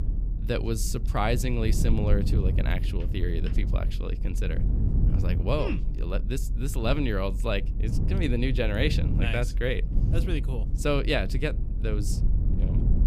that was surprisingly similar to like an actual theory that people actually consider. I was like, whoa, hmm. this this eleven year is like it's gonna be the new generation. Like nice. that's great. That's really cool. So yeah, to get those you know